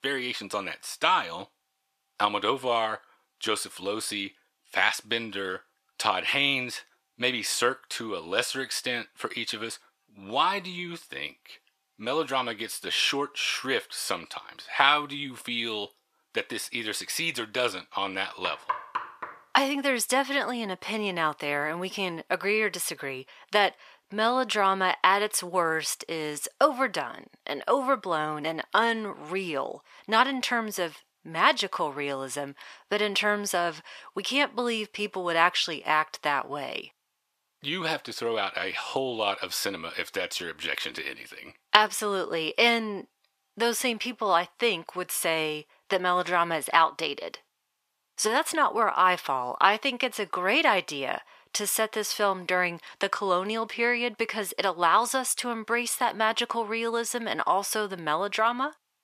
variations on that style. Almodovar, Joseph Losi, Fassbender, Todd Haynes, maybe Circ to a lesser extent for each of us. Why do you think melodrama gets the short shrift sometimes? How do you feel? That this either succeeds or doesn't on that level. I think there is definitely an opinion out there, and we can agree or disagree that melodrama, at its worst, is overdone and overblown and unreal—not in terms of magical realism, but in terms of we can't believe people would actually act that way. You have to throw out a whole lot of cinema if that's your objection to anything. Absolutely, and. Those same people, I think, would say that melodrama is outdated. So that's not where I fall. I think it's a great idea to set this film during the colonial period because it allows us to embrace that magical realism and also the melodrama.